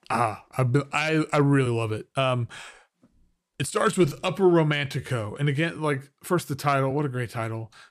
ah, I've been, I, I really love it. Um, it starts with Upper Romantico, and again, like first the title—what a great title!